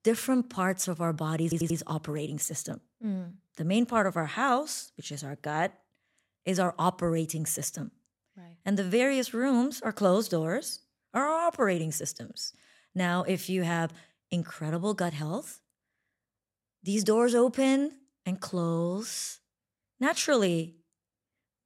different parts of our body's operating system mm. the main part of our house which is our gut is our operating system right. and the various rooms are closed doors are our operating systems now if you have incredible gut health these doors open and close naturally